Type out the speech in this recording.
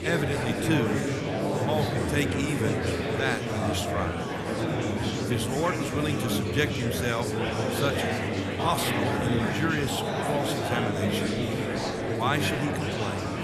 Evidently, too, Paul could take even that in his stride. If his Lord was willing to subject himself to such hostile and injurious cross examination, then why should he complain